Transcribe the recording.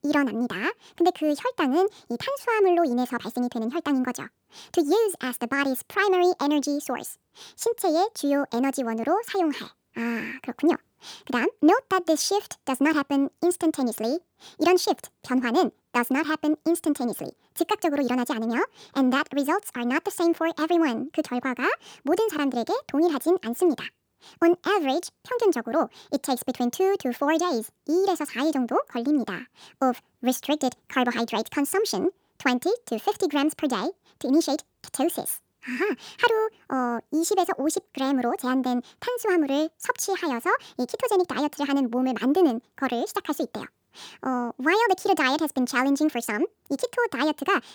일어납니다. 근데 그 혈당은 이 탄수화물로 인해서 발생이 되는 혈당인 거죠. To use as the body's primary energy source. 신체의 주요 에너지원으로 사용할. 아, 그렇군요. 그 다음, note that this shift does not happen instantaneously. 이런 shift, 변화는 does not happen instantaneously. 즉각적으로 일어나지 않으며, and that results are not the same for everyone. 그 결과가 모든 사람들에게 동일하진 않습니다. on average, 평균적으로, it takes between two to four days, 2일에서 4일 정도 걸립니다. of Restricted carbohydrate consumption, 20 to 50 grams per day, to initiate ketosis. 아하, 하루 어 20에서 50 그램으로 제한된 탄수화물을 섭취하여서 이 케토제닉 다이어트를 하는 몸을 만드는 거를 시작할 수 있대요. 어, while the keto diet has been challenging for some, 이 케토 다이어트가